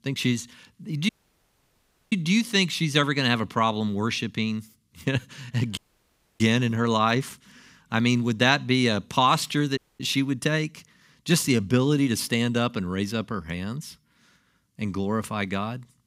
I think she's do, do you think she's ever gonna have a problem worshiping again in her life? I mean, would that be a posture that she would take? Just the ability to stand up and raise up her hands and glorify God?